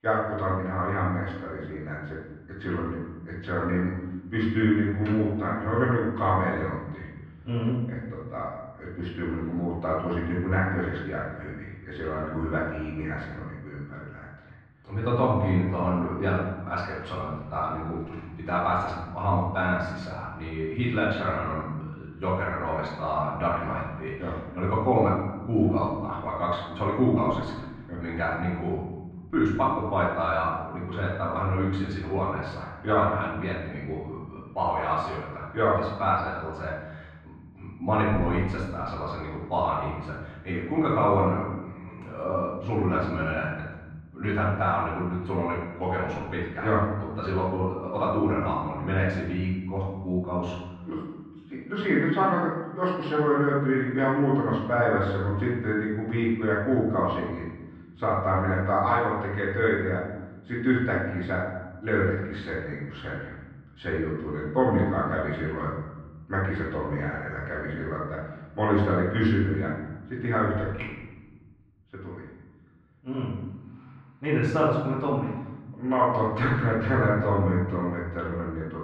Jarkko Tamminahan on ihan mestari siinä, että se, et silloin, et se on niin, pystyy niinku muuttamaan. Niin se on sellainen kuin kameleontti. Mm-hmm. Että tota, että pystyy muuttaa tuosi näköiseksi aika hyvin. Ja siellä on hyvä tiimi silloin ympärillä. Että, tuohon kiinni, tuohon vielä äsken kun sanoit, että pitää päästä sen hahmon pään sisään. Niin Heath Ledgerhän on jokerin roolista Dark Knightia. Joo. Niin, oliko kolme kuukautta vai kaksi, se oli kuukausis, Joo. minkä niin kuin Pyysi pakkopaitaa ja niin kuin se, että hän on yksin siinä huoneessa ja, ja hän, hän mietti niin kuin pahoja asioita ja jotta se pääsee sellaiseen, manipuloi itsestään sellaisen niin kuin pahan ihmisen. Niin kuinka kauan äh, sulla yleensä menee, että nythän tämä on, niin kuin, nyt sulla on, niin, kokemus on pitkä, ja. mutta silloin kun otat uuden hahmon, niin meneksi viikko, kuukausi? No, no siinä, nyt sanotaan, että joskus se voi löytyä niin kuin ihan muutamassa päivässä, mutta sitten niin viikko ja kuukausikin saattaa mennä, aivot tekee töitä ja sitten yhtäkkiä sä löydätkin sen, niin kuin sen, sen jutun. Ja Tomminkaan kävi silloin, että, mäkin sen Tommin äänellä kävi silloin, että monista oli kysynyt ja sitten ihan yhtäkkiä se tuli. Mm. Miten me Tommi? No totta kai täällä Tommi, Tommi terve, niin